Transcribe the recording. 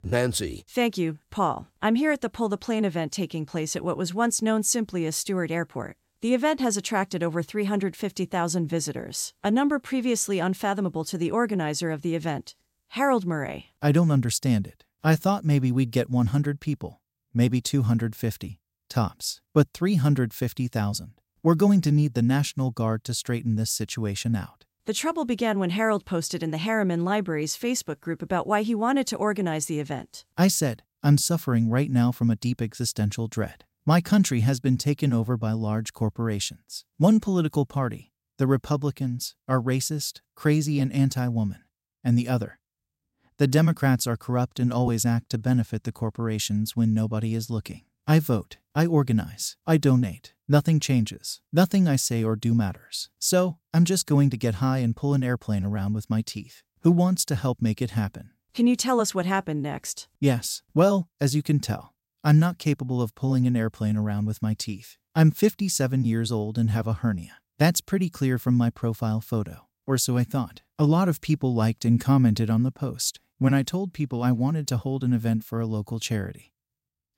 Nancy. Thank you, Paul. I'm here at the Pull the Plane event taking place at what was once known simply as Stewart Airport. The event has attracted over 350,000 visitors. A number previously unfathomable to the organizer of the event, Harold Murray. I don't understand it. I thought maybe we'd get 100 people, maybe 250. Tops. But 350,000. We're going to need the National Guard to straighten this situation out. The trouble began when Harold posted in the Harriman Library's Facebook group about why he wanted to organize the event. I said, I'm suffering right now from a deep existential dread. My country has been taken over by large corporations. One political party, the Republicans, are racist, crazy, and anti woman. And the other, the Democrats are corrupt and always act to benefit the corporations when nobody is looking. I vote. I organize. I donate. Nothing changes. Nothing I say or do matters. So, I'm just going to get high and pull an airplane around with my teeth. Who wants to help make it happen? Can you tell us what happened next? Yes. Well, as you can tell, I'm not capable of pulling an airplane around with my teeth. I'm 57 years old and have a hernia. That's pretty clear from my profile photo, or so I thought. A lot of people liked and commented on the post when I told people I wanted to hold an event for a local charity.